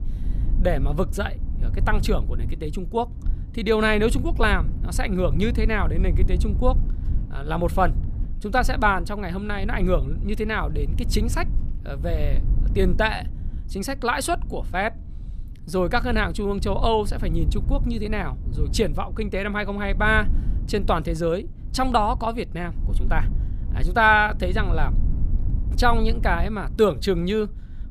để mà vực dậy cái tăng trưởng của nền kinh tế Trung Quốc thì điều này nếu Trung Quốc làm nó sẽ ảnh hưởng như thế nào đến nền kinh tế Trung Quốc à, là một phần chúng ta sẽ bàn trong ngày hôm nay nó ảnh hưởng như thế nào đến cái chính sách về tiền tệ chính sách lãi suất của Fed rồi các ngân hàng trung ương châu Âu sẽ phải nhìn Trung Quốc như thế nào rồi triển vọng kinh tế năm 2023 trên toàn thế giới trong đó có Việt Nam của chúng ta à, chúng ta thấy rằng là trong những cái mà tưởng chừng như